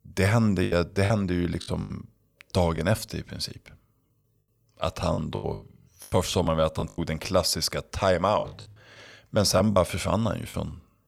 Det, det hände ju liksom dagen efter i princip. Att han då Först sa man att han tog den klassiska time out. Men sen bara försvann han ju från,